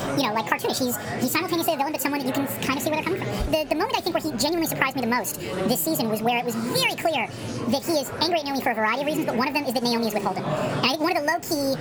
you know like cartoonish. He's he's simultaneously a villain, but someone that you can kind of see where they're coming from. the The moment I think where he genuinely surprised me the most. This season was where it was very clear that he is angry at Naomi for a variety of reasons, but one of them is that Naomi is withholden. And I think one of the low key